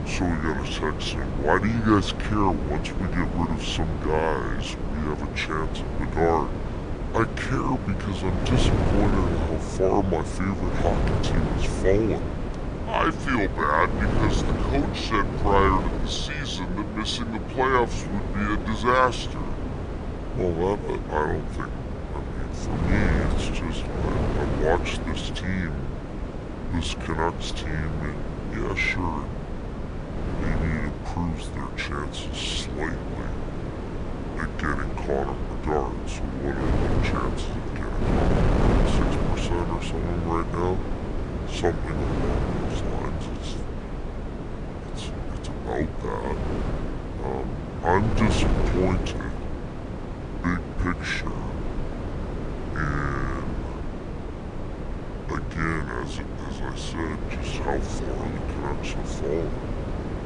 So we got a text in, why do you guys care? Once we get rid of some guys, we have a chance at Bedard. I care because I'm disappointed at how far my favorite hockey team has fallen. I feel bad because the coach said prior to the season that missing the playoffs would be a disaster. Well, that I don't think, I mean, for me it's just I I watch this team, this Canucks team and yeah, sure, it, maybe it improves their chances slightly at getting Connor Bedard. So what are their chances of getting Connor Bedard? 6% or something right now? Something along those lines. It's it's it's about that. Um I'm disappointed big picture in Again, as as I said, just how far the Canucks have fallen.